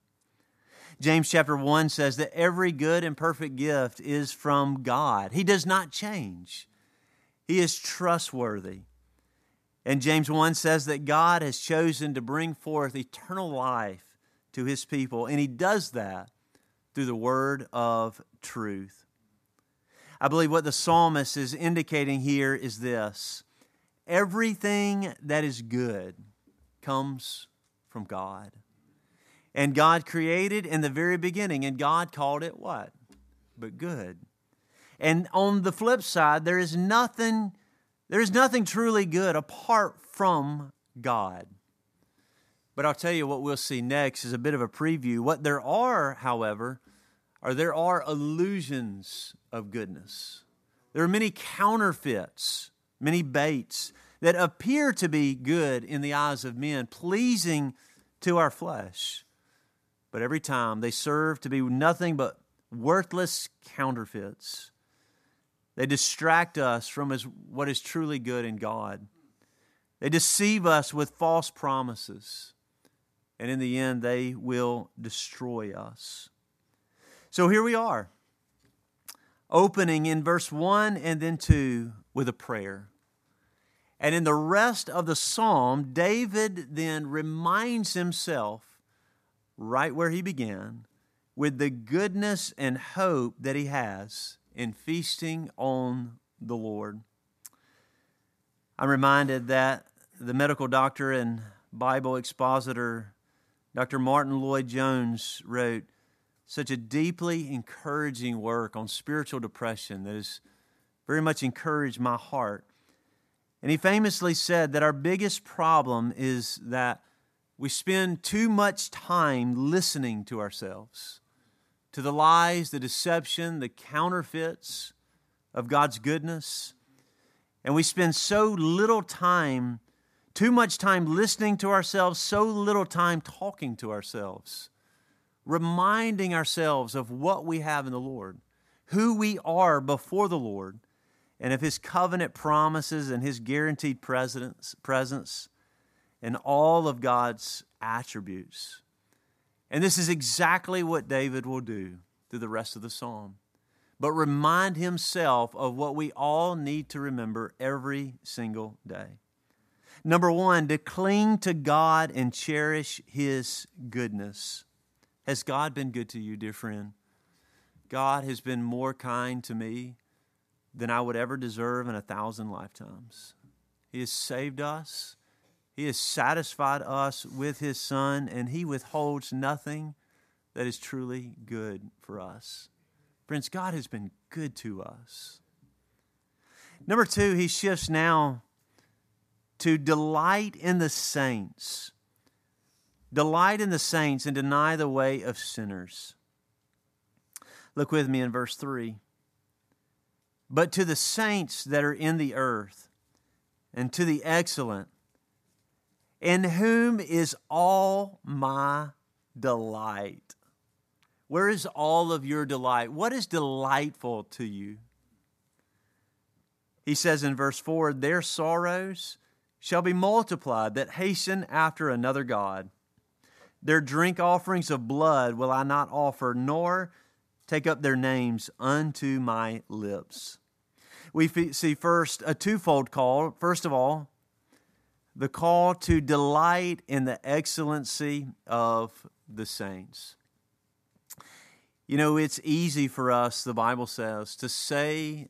James chapter 1 says that every good and perfect gift is from God he does not change he is trustworthy. And James 1 says that God has chosen to bring forth eternal life to his people, and he does that through the word of truth. I believe what the psalmist is indicating here is this everything that is good comes from God. And God created in the very beginning, and God called it what? But good. And on the flip side, there is, nothing, there is nothing truly good apart from God. But I'll tell you what we'll see next is a bit of a preview. What there are, however, are there are illusions of goodness. There are many counterfeits, many baits that appear to be good in the eyes of men, pleasing to our flesh. But every time they serve to be nothing but worthless counterfeits. They distract us from what is truly good in God. They deceive us with false promises. And in the end, they will destroy us. So here we are, opening in verse one and then two with a prayer. And in the rest of the psalm, David then reminds himself, right where he began, with the goodness and hope that he has. In feasting on the Lord, I'm reminded that the medical doctor and Bible expositor, Dr. Martin Lloyd Jones, wrote such a deeply encouraging work on spiritual depression that has very much encouraged my heart. And he famously said that our biggest problem is that we spend too much time listening to ourselves. To the lies, the deception, the counterfeits of God's goodness. And we spend so little time, too much time listening to ourselves, so little time talking to ourselves, reminding ourselves of what we have in the Lord, who we are before the Lord, and of His covenant promises and His guaranteed presence, presence and all of God's attributes. And this is exactly what David will do through the rest of the psalm, but remind himself of what we all need to remember every single day. Number one, to cling to God and cherish his goodness. Has God been good to you, dear friend? God has been more kind to me than I would ever deserve in a thousand lifetimes. He has saved us. He has satisfied us with his son, and he withholds nothing that is truly good for us. Friends, God has been good to us. Number two, he shifts now to delight in the saints. Delight in the saints and deny the way of sinners. Look with me in verse three. But to the saints that are in the earth, and to the excellent, in whom is all my delight? Where is all of your delight? What is delightful to you? He says in verse 4 Their sorrows shall be multiplied that hasten after another God. Their drink offerings of blood will I not offer, nor take up their names unto my lips. We see first a twofold call. First of all, the call to delight in the excellency of the saints. You know, it's easy for us, the Bible says, to say